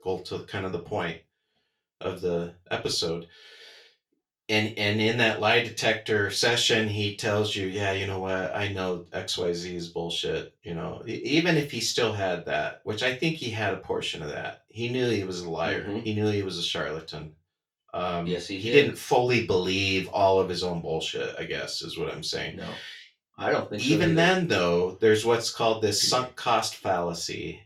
to kind of the point of the episode and and in that lie detector session he tells you yeah you know what i know xyz is bullshit you know even if he still had that which i think he had a portion of that he knew he was a liar mm-hmm. he knew he was a charlatan um, yes, he, he did. didn't fully believe all of his own bullshit, I guess, is what I'm saying. No, I don't think even so then, though, there's what's called this sunk cost fallacy